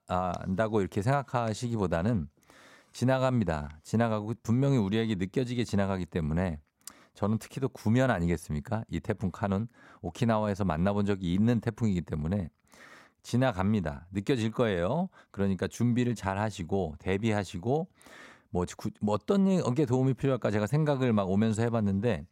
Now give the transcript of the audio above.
이렇게 생각하시기보다는 지나갑니다. 지나가고 분명히 우리에게 느껴지게 지나가기 때문에 저는 특히도 구면 아니겠습니까? 이 태풍 카눈 오키나와에서 만나본 적이 있는 태풍이기 때문에. 지나갑니다 느껴질 거예요 그러니까 준비를 잘하시고 대비하시고 뭐~, 구, 뭐 어떤, 얘기, 어떤 게 도움이 필요할까 제가 생각을 막 오면서 해봤는데